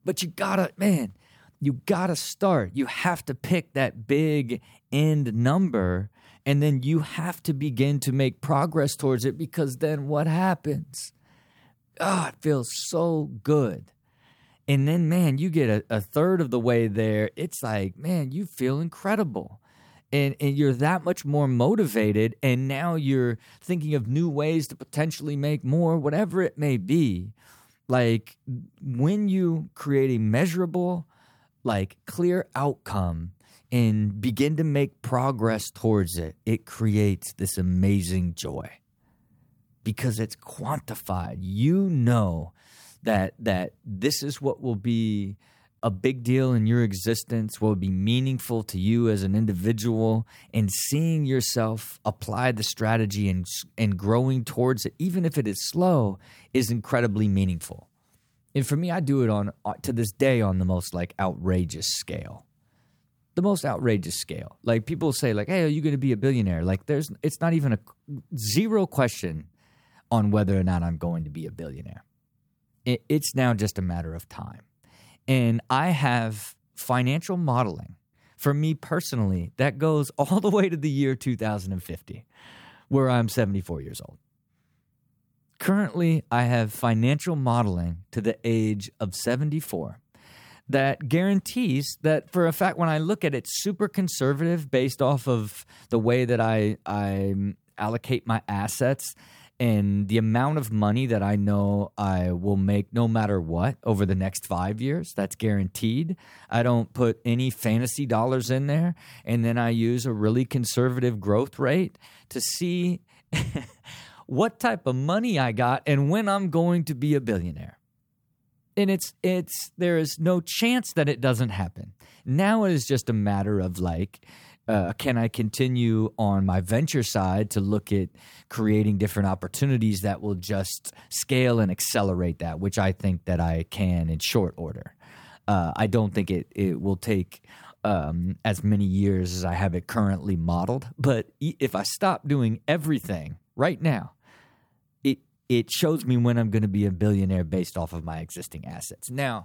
But you gotta, man, you gotta start. You have to pick that big end number and then you have to begin to make progress towards it because then what happens? Ah, oh, it feels so good. And then, man, you get a, a third of the way there. It's like, man, you feel incredible. And, and you're that much more motivated. And now you're thinking of new ways to potentially make more, whatever it may be. Like, when you create a measurable, like, clear outcome and begin to make progress towards it, it creates this amazing joy because it's quantified. You know. That, that this is what will be a big deal in your existence, what will be meaningful to you as an individual and seeing yourself apply the strategy and, and growing towards it even if it is slow is incredibly meaningful. And for me, I do it on – to this day on the most like outrageous scale, the most outrageous scale. Like people say like, hey, are you going to be a billionaire? Like there's – it's not even a – zero question on whether or not I'm going to be a billionaire it's now just a matter of time and i have financial modeling for me personally that goes all the way to the year 2050 where i'm 74 years old currently i have financial modeling to the age of 74 that guarantees that for a fact when i look at it super conservative based off of the way that i, I allocate my assets and the amount of money that i know i will make no matter what over the next 5 years that's guaranteed i don't put any fantasy dollars in there and then i use a really conservative growth rate to see what type of money i got and when i'm going to be a billionaire and it's it's there is no chance that it doesn't happen now it's just a matter of like uh, can I continue on my venture side to look at creating different opportunities that will just scale and accelerate that? Which I think that I can in short order. Uh, I don't think it it will take um, as many years as I have it currently modeled. But if I stop doing everything right now, it it shows me when I'm going to be a billionaire based off of my existing assets. Now,